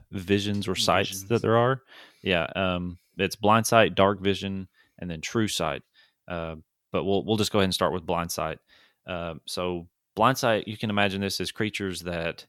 visions or sights visions. that there are. Yeah, um, it's blind sight, dark vision, and then true sight. Uh, but we'll, we'll just go ahead and start with blind sight. Uh, so blind sight, you can imagine this as creatures that